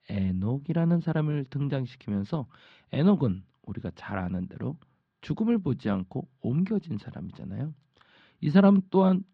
에녹이라는 사람을 등장시키면서 에녹은 우리가 잘 아는 대로 죽음을 보지 않고 옮겨진 사람이잖아요. 이 사람 또한